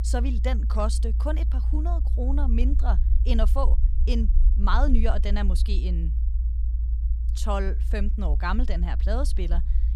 så ville den koste kun et par hundrede kroner mindre, end at få en meget nyere, og den er måske en 12-15 år gammel, den her pladespiller.